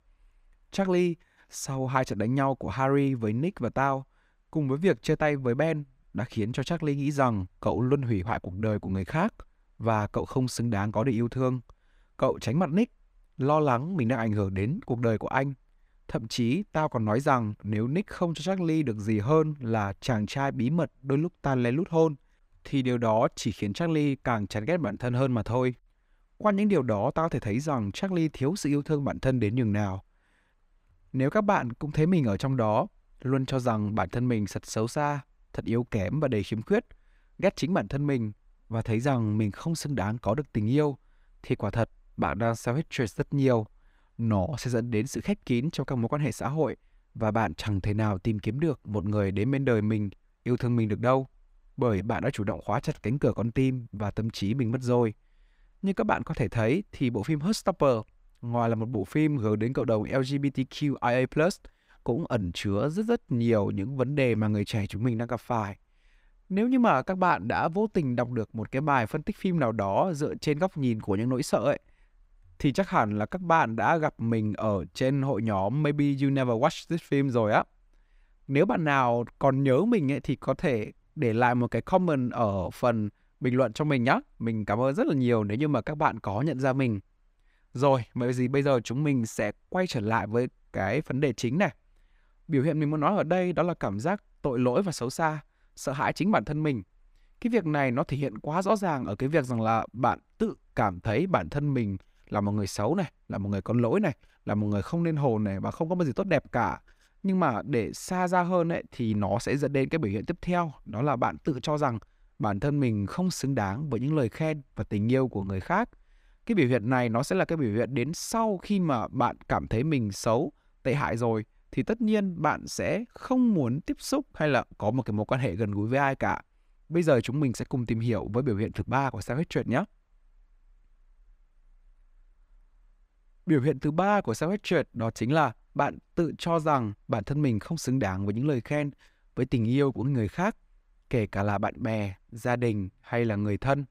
Charlie sau hai trận đánh nhau của Harry với Nick và tao, cùng với việc chia tay với Ben đã khiến cho Charlie nghĩ rằng cậu luôn hủy hoại cuộc đời của người khác và cậu không xứng đáng có được yêu thương. Cậu tránh mặt Nick, lo lắng mình đang ảnh hưởng đến cuộc đời của anh. Thậm chí tao còn nói rằng nếu Nick không cho Charlie được gì hơn là chàng trai bí mật đôi lúc tan lén lút hôn, thì điều đó chỉ khiến Charlie càng chán ghét bản thân hơn mà thôi. Qua những điều đó, tao có thể thấy rằng Charlie thiếu sự yêu thương bản thân đến nhường nào. Nếu các bạn cũng thấy mình ở trong đó, luôn cho rằng bản thân mình thật xấu xa, thật yếu kém và đầy khiếm khuyết, ghét chính bản thân mình và thấy rằng mình không xứng đáng có được tình yêu, thì quả thật bạn đang sao hết rất nhiều. Nó sẽ dẫn đến sự khách kín trong các mối quan hệ xã hội và bạn chẳng thể nào tìm kiếm được một người đến bên đời mình yêu thương mình được đâu bởi bạn đã chủ động khóa chặt cánh cửa con tim và tâm trí mình mất rồi. Như các bạn có thể thấy thì bộ phim Hustoper, ngoài là một bộ phim hướng đến cộng đồng LGBTQIA+, cũng ẩn chứa rất rất nhiều những vấn đề mà người trẻ chúng mình đang gặp phải. Nếu như mà các bạn đã vô tình đọc được một cái bài phân tích phim nào đó dựa trên góc nhìn của những nỗi sợ ấy, thì chắc hẳn là các bạn đã gặp mình ở trên hội nhóm Maybe You Never Watch This Film rồi á. Nếu bạn nào còn nhớ mình ấy, thì có thể để lại một cái comment ở phần bình luận cho mình nhé. Mình cảm ơn rất là nhiều nếu như mà các bạn có nhận ra mình. Rồi, bởi vì bây giờ chúng mình sẽ quay trở lại với cái vấn đề chính này. Biểu hiện mình muốn nói ở đây đó là cảm giác tội lỗi và xấu xa, sợ hãi chính bản thân mình. Cái việc này nó thể hiện quá rõ ràng ở cái việc rằng là bạn tự cảm thấy bản thân mình là một người xấu này, là một người có lỗi này, là một người không nên hồn này và không có bất gì tốt đẹp cả. Nhưng mà để xa ra hơn ấy, thì nó sẽ dẫn đến cái biểu hiện tiếp theo đó là bạn tự cho rằng bản thân mình không xứng đáng với những lời khen và tình yêu của người khác. Cái biểu hiện này nó sẽ là cái biểu hiện đến sau khi mà bạn cảm thấy mình xấu, tệ hại rồi thì tất nhiên bạn sẽ không muốn tiếp xúc hay là có một cái mối quan hệ gần gũi với ai cả. Bây giờ chúng mình sẽ cùng tìm hiểu với biểu hiện thứ ba của sao Hệt nhé. Biểu hiện thứ ba của sao Hệt đó chính là bạn tự cho rằng bản thân mình không xứng đáng với những lời khen, với tình yêu của người khác, kể cả là bạn bè, gia đình hay là người thân